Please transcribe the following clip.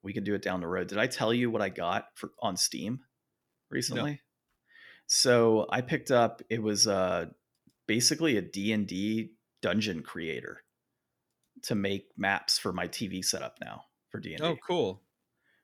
we can do it down the road did I tell you what I got for, on Steam recently no. so I picked up it was uh, basically a D&D dungeon creator to make maps for my TV setup now for D&D oh cool